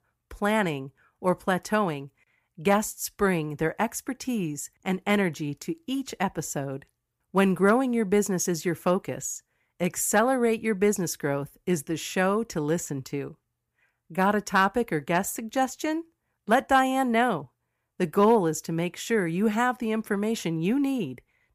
planning, or plateauing, guests bring their expertise and energy to each episode. When growing your business is your focus, accelerate your business growth is the show to listen to. Got a topic or guest suggestion? Let Diane know. The goal is to make sure you have the information you need